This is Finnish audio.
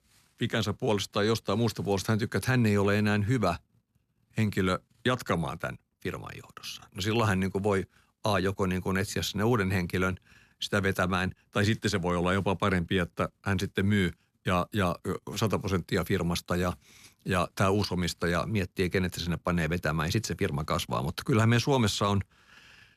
pikänsä puolesta tai jostain muusta puolesta hän tykkää, että hän ei ole enää hyvä henkilö jatkamaan tämän firman johdossa. No silloin hän niin kuin voi a, joko niin kuin etsiä sinne uuden henkilön, sitä vetämään, tai sitten se voi olla jopa parempi, että hän sitten myy ja, ja 100 prosenttia firmasta ja, ja tämä uusomista ja miettii, kenet sinne panee vetämään ja sitten se firma kasvaa. Mutta kyllähän me Suomessa on